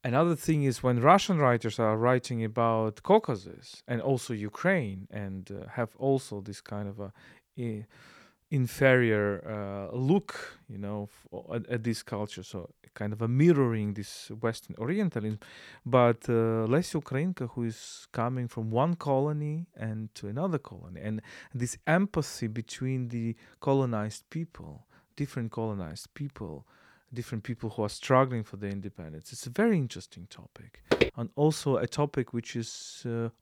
Another thing is when Russian writers are writing about Caucasus and also Ukraine and uh, have also this kind of a. Uh, Inferior uh, look, you know, f- at, at this culture, so kind of a mirroring this Western Orientalism. But uh, Lesya Ukrainka, who is coming from one colony and to another colony, and this empathy between the colonized people, different colonized people, different people who are struggling for their independence, it's a very interesting topic, and also a topic which is